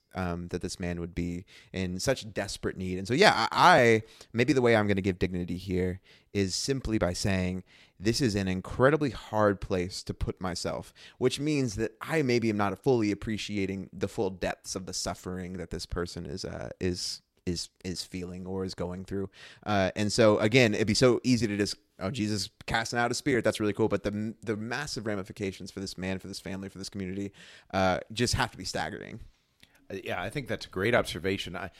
um that this man would be in such desperate need and so yeah i, I maybe the way i'm going to give dignity here is simply by saying this is an incredibly hard place to put myself which means that i maybe am not fully appreciating the full depths of the suffering that this person is uh is is is feeling or is going through, uh, and so again, it'd be so easy to just, oh, Jesus, casting out a spirit—that's really cool. But the the massive ramifications for this man, for this family, for this community, uh, just have to be staggering. Yeah, I think that's a great observation. I,